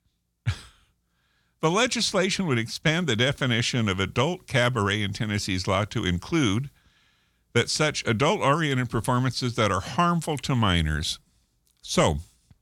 the legislation would expand the definition of adult cabaret in Tennessee's law to include. That such adult oriented performances that are harmful to minors. So